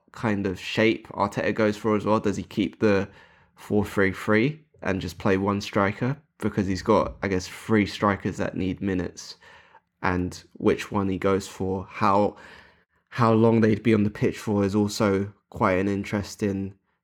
kind of shape Arteta goes for as well. Does he keep the 4 3 3 and just play one striker? Because he's got, I guess, three strikers that need minutes and which one he goes for, how. How long they'd be on the pitch for is also quite an interesting